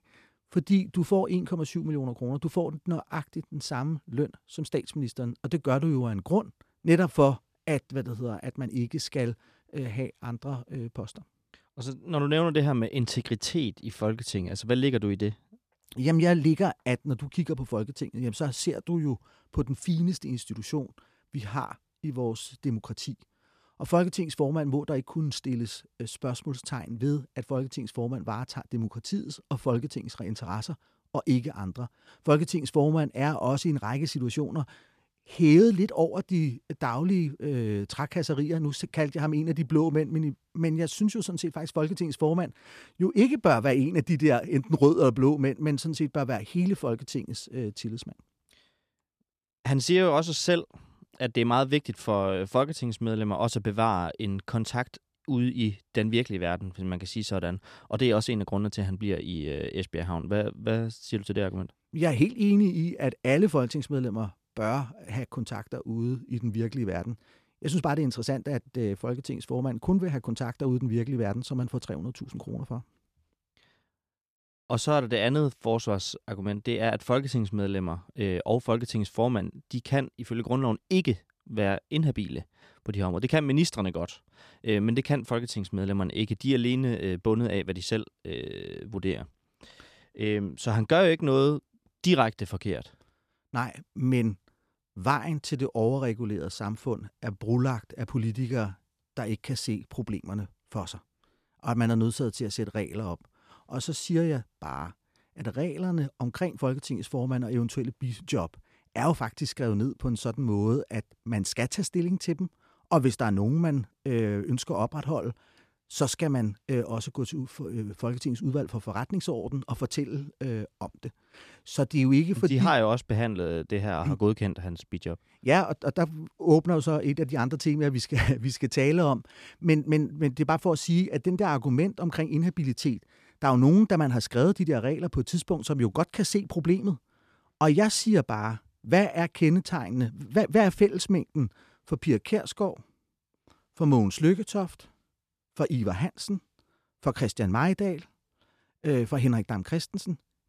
fordi du får 1,7 millioner kroner. Du får nøjagtigt den samme løn som statsministeren, og det gør du jo af en grund, netop for, at, hvad det hedder, at man ikke skal øh, have andre øh, poster. Altså, når du nævner det her med integritet i Folketinget, altså hvad ligger du i det? Jamen jeg ligger at når du kigger på Folketinget, jamen, så ser du jo på den fineste institution vi har i vores demokrati. Og Folketingets formand må der ikke kunne stilles spørgsmålstegn ved, at Folketingets formand varetager demokratiets og Folketingets interesser og ikke andre. Folketingets er også i en række situationer hævede lidt over de daglige øh, trækasserier. Nu kaldte jeg ham en af de blå mænd, men jeg, men jeg synes jo sådan set faktisk, at Folketingets formand jo ikke bør være en af de der enten røde eller blå mænd, men sådan set bør være hele Folketingets øh, tillidsmand. Han siger jo også selv, at det er meget vigtigt for uh, Folketingets medlemmer også at bevare en kontakt ude i den virkelige verden, hvis man kan sige sådan. Og det er også en af grundene til, at han bliver i Esbjerg Havn. Hvad siger du til det argument? Jeg er helt enig i, at alle folketingsmedlemmer bør have kontakter ude i den virkelige verden. Jeg synes bare, det er interessant, at Folketingets formand kun vil have kontakter ude i den virkelige verden, så man får 300.000 kroner for. Og så er der det andet forsvarsargument, det er, at folketingsmedlemmer og folketingets de kan ifølge grundloven ikke være inhabile på de her områder. Det kan ministerne godt, men det kan folketingsmedlemmerne ikke. De er alene bundet af, hvad de selv vurderer. Så han gør jo ikke noget direkte forkert. Nej, men vejen til det overregulerede samfund er brulagt af politikere, der ikke kan se problemerne for sig. Og at man er nødt til at sætte regler op. Og så siger jeg bare, at reglerne omkring Folketingets formand og eventuelle bidjob er jo faktisk skrevet ned på en sådan måde, at man skal tage stilling til dem. Og hvis der er nogen, man ønsker at opretholde, så skal man øh, også gå til øh, Folketingets udvalg for forretningsorden og fortælle øh, om det. Så det er jo ikke fordi... Men de har jo også behandlet det her og har godkendt hans bidjob. Ja, og, og, der åbner jo så et af de andre temaer, vi skal, vi skal tale om. Men, men, men, det er bare for at sige, at den der argument omkring inhabilitet, der er jo nogen, der man har skrevet de der regler på et tidspunkt, som jo godt kan se problemet. Og jeg siger bare, hvad er kendetegnene? Hvad, hvad er fællesmængden for Pia Kærsgaard? For Mogens Lykketoft? for Ivar Hansen, for Christian Majedal, øh, for Henrik Dam Christensen,